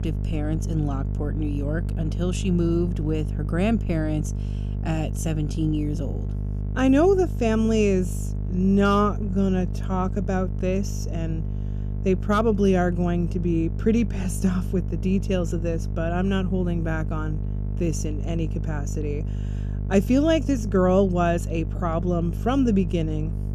parents in Lockport, New York until she moved with her grandparents at 17 years old. I know the family is not gonna talk about this, and they probably are going to be pretty pissed off with the details of this, but I'm not holding back on this in any capacity. I feel like this girl was a problem from the beginning,